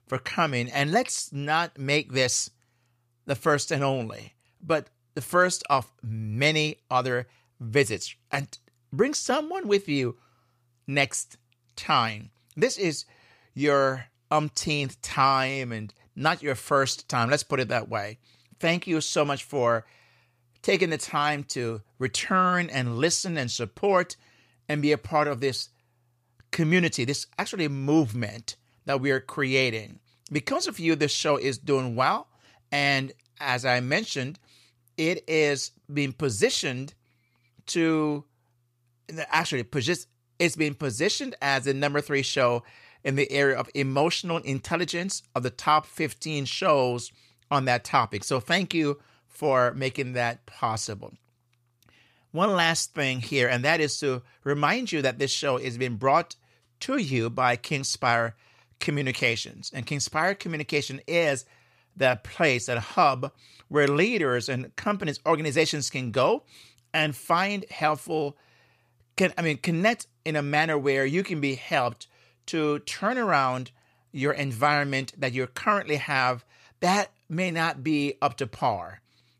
for coming. And let's not make this the first and only, but the first of many other visits. And bring someone with you next time. This is your umpteenth time and not your first time, let's put it that way. Thank you so much for taking the time to return and listen and support and be a part of this community this actually movement that we are creating because of you. this show is doing well, and as I mentioned, it is being positioned to actually position it's being positioned as the number three show in the area of emotional intelligence of the top fifteen shows. On that topic, so thank you for making that possible. One last thing here, and that is to remind you that this show is being brought to you by Kingspire Communications, and Kingspire Communication is the place, a hub where leaders and companies, organizations can go and find helpful. Can, I mean, connect in a manner where you can be helped to turn around your environment that you currently have. That may not be up to par